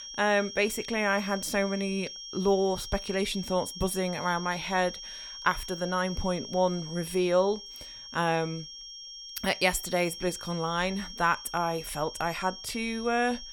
Um, basically, I had so many law speculation thoughts buzzing around my head after the Nine Point One reveal. Um. At yesterday's Con line that I felt I had to uh,